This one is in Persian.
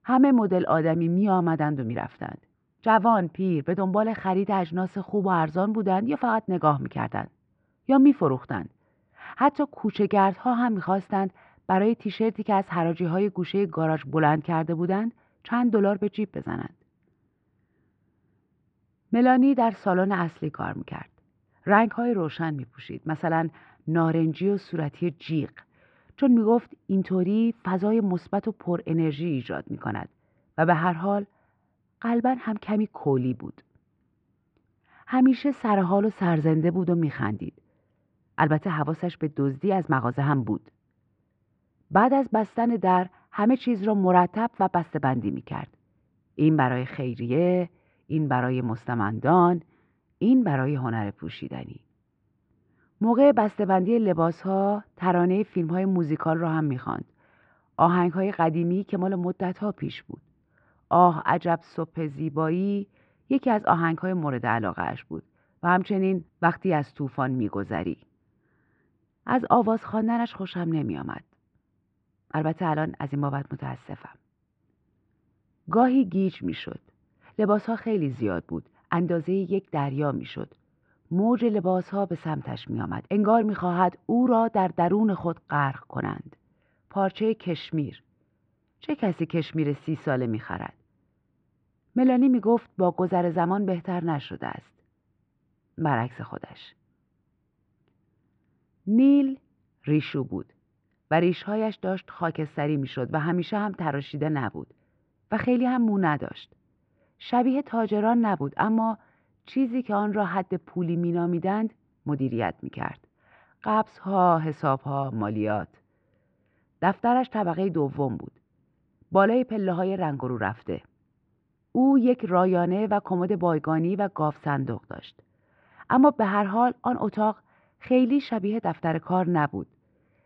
همه مدل آدمی می آمدند و می رفتند. جوان، پیر به دنبال خرید اجناس خوب و ارزان بودند یا فقط نگاه می یا می فروختند. حتی کوچه گردها هم می برای تیشرتی که از حراجی های گوشه گاراژ بلند کرده بودند چند دلار به جیب بزنند. ملانی در سالن اصلی کار میکرد. رنگ های روشن میپوشید. مثلا نارنجی و صورتی جیغ. چون میگفت اینطوری فضای مثبت و پر انرژی ایجاد میکند و به هر حال قلبا هم کمی کولی بود. همیشه سرحال و سرزنده بود و میخندید. البته حواسش به دزدی از مغازه هم بود. بعد از بستن در همه چیز را مرتب و بندی میکرد. این برای خیریه، این برای مستمندان این برای هنر پوشیدنی موقع بستبندی لباس ها ترانه فیلم های موزیکال را هم میخواند آهنگ های قدیمی که مال مدت ها پیش بود آه عجب صبح زیبایی یکی از آهنگ های مورد علاقه بود و همچنین وقتی از طوفان میگذری از آواز خواندنش خوشم نمیامد البته الان از این بابت متاسفم گاهی گیج میشد لباس ها خیلی زیاد بود. اندازه یک دریا می شود. موج لباس ها به سمتش می آمد. انگار می خواهد او را در درون خود غرق کنند. پارچه کشمیر. چه کسی کشمیر سی ساله می خرد؟ ملانی می گفت با گذر زمان بهتر نشده است. برعکس خودش. نیل ریشو بود و ریشهایش داشت خاکستری می شد و همیشه هم تراشیده نبود و خیلی هم مو نداشت. شبیه تاجران نبود اما چیزی که آن را حد پولی مینامیدند مدیریت میکرد. قبض ها، حساب ها، مالیات. دفترش طبقه دوم بود. بالای پله های رنگ رفته. او یک رایانه و کمد بایگانی و گاف صندوق داشت. اما به هر حال آن اتاق خیلی شبیه دفتر کار نبود.